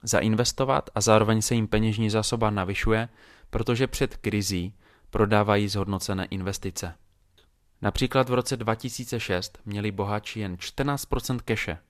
zainvestovat a zároveň se jim peněžní zásoba navyšuje, protože před krizí prodávají zhodnocené investice. Například v roce 2006 měli boháči jen 14% keše